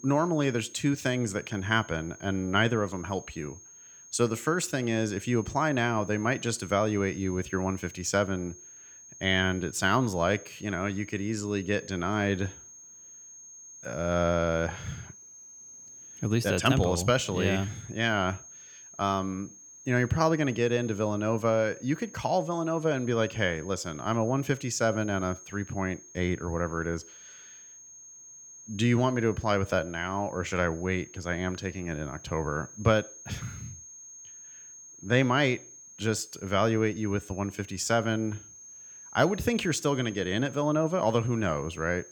normally there's two things that can happen and neither of them help you so the first thing is if you apply now they might just evaluate you with your 157 and it sounds like you know you could easily get denied uh at least a temple, temple especially yeah, yeah. um you know, you're probably gonna get into Villanova. You could call Villanova and be like, hey, listen, I'm a one fifty-seven and a three point eight or whatever it is. Do you want me to apply with that now, or should I wait? Because I am taking it in October. But they might just evaluate you with the 157. I would think you're still gonna get in at Villanova, although who knows, right?